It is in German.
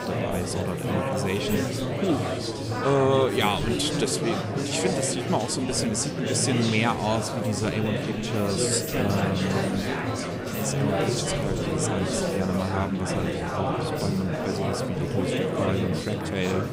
bei Sort Out hm. äh, Ja, und deswegen, und ich finde, das sieht man auch so ein bisschen, es sieht ein bisschen mehr aus wie dieser A1 Pictures, ähm, wie dieses A1 Pictures Character Design, was die gerne mal haben, was halt auch bei, bei sowas wie Licorice Recoil und Tracktail äh,